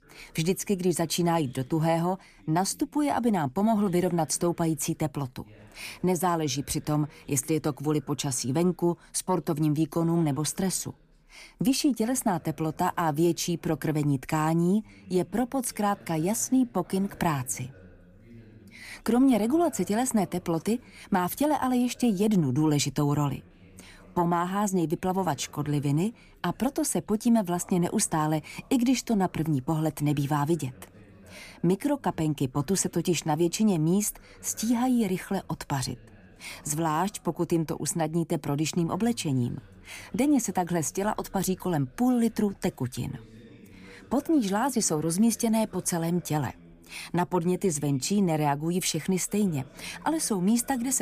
Vždycky, když začíná jít do tuhého, nastupuje, aby nám pomohl vyrovnat stoupající teplotu. Nezáleží přitom, jestli je to kvůli počasí venku, sportovním výkonům nebo stresu. Vyšší tělesná teplota a větší prokrvení tkání je pro pod zkrátka jasný pokyn k práci. Kromě regulace tělesné teploty má v těle ale ještě jednu důležitou roli. Pomáhá z něj vyplavovat škodliviny a proto se potíme vlastně neustále, i když to na první pohled nebývá vidět. Mikrokapenky potu se totiž na většině míst stíhají rychle odpařit. Zvlášť pokud jim to usnadníte prodyšným oblečením. Denně se takhle z těla odpaří kolem půl litru tekutin. Potní žlázy jsou rozmístěné po celém těle. Na podněty zvenčí nereagují všechny stejně, ale jsou místa, kde